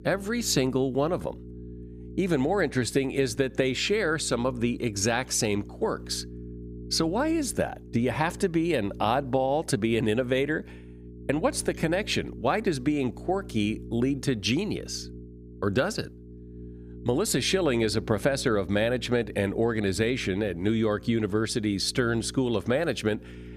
every single one of them. Even more interesting is that they share some of the exact same quirks. So, why is that? Do you have to be an oddball to be an innovator? And what's the connection? Why does being quirky lead to genius? Or does it? Melissa Schilling is a professor of management and organization at New York University's Stern School of Management,